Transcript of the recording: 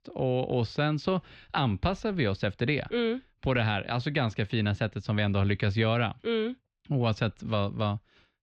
och, och sen så anpassar vi oss efter det mm. på det här, alltså ganska fina sättet som vi ändå har lyckats göra. Mm. Oavsett vad, vad